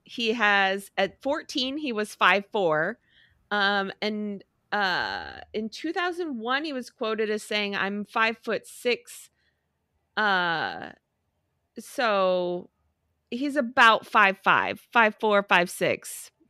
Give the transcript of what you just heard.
He has at 14, he was 5'4. Um, and uh in 2001, he was quoted as saying, I'm five foot six. Uh so he's about 5'5", 5'4", 5'6".